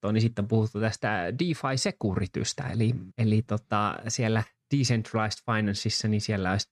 niin sitten on puhuttu tästä defi sekuritystä eli, eli tota, siellä Decentralized Financeissa, niin siellä olisi